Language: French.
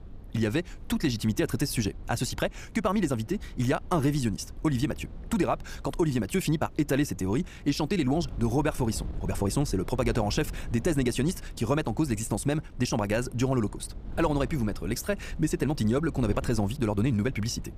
Il y avait toute légitimité à traiter ce sujet, à ceci près que parmi les invités, il y a un révisionniste, Olivier Mathieu. Tout dérape quand Olivier Mathieu finit par étaler ses théories et chanter les louanges de Robert Forisson. Robert Forisson, c'est le propagateur en chef des thèses négationnistes qui remettent en cause l'existence même des chambres à gaz durant l'Holocauste. Alors on aurait pu vous mettre l'extrait, mais c'est tellement ignoble qu'on n'avait pas très envie de leur donner une nouvelle publicité.